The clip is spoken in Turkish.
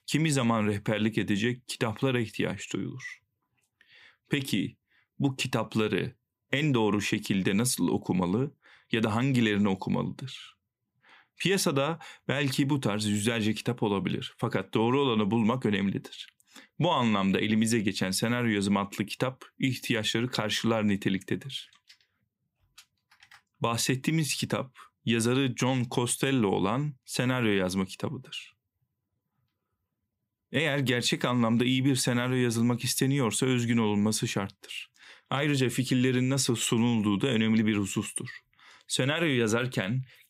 kimi zaman rehberlik edecek kitaplara ihtiyaç duyulur. Peki bu kitapları en doğru şekilde nasıl okumalı ya da hangilerini okumalıdır? Piyasada belki bu tarz yüzlerce kitap olabilir. Fakat doğru olanı bulmak önemlidir. Bu anlamda elimize geçen Senaryo Yazımı adlı kitap ihtiyaçları karşılar niteliktedir. Bahsettiğimiz kitap yazarı John Costello olan senaryo yazma kitabıdır. Eğer gerçek anlamda iyi bir senaryo yazılmak isteniyorsa özgün olunması şarttır. Ayrıca fikirlerin nasıl sunulduğu da önemli bir husustur. Senaryoyu yazarken